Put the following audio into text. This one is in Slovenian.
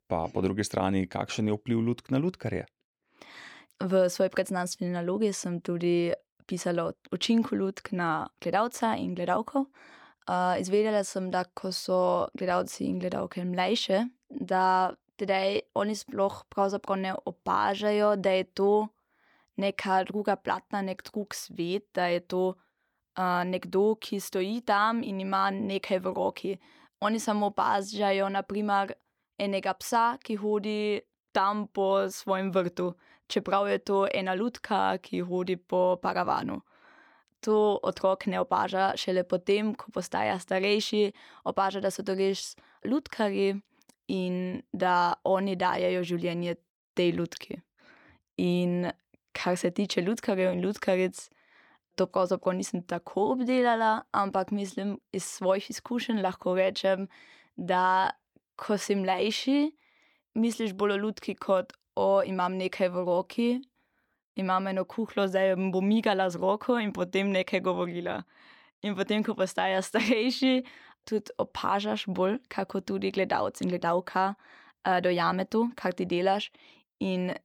pa po drugi strani, kakšen je vpliv ljudk na ljudkarje? V svoji predznanstveni nalogi sem tudi pisala o učinku ljudk na gledalca in gledalko. Izvedela sem, da so gledalci in gledalke mlajše. Torej, oni sploh ne opažajo, da je to neka druga platna, nek drug svet. Da je to uh, nekdo, ki stoji tam in ima nekaj v roki. Oni samo opažajo, naprimer, enega psa, ki hodi tam po svojem vrtu, čeprav je to ena lutka, ki hodi po paravanu. To otrok ne opaža až potem, ko postajajo starejši, opaža, da so res torej lutkari. In da oni dajajo življenje tej ljudki. In kar se tiče ljudkarev in ljudkarec, tako kot nisem tako obdelala, ampak mislim iz svojih izkušenj, rečem, da ko si mlajši, misliš bolj ljudki, kot da oh, imam nekaj v roki, imam eno kuhlo, da jim bomigala z roko in potem nekaj govorila. In potem, ko postajaj starejši. Tudi opažajš bolj, kako tudi gledalci. Gledalka dojame to, kar ti delaš. In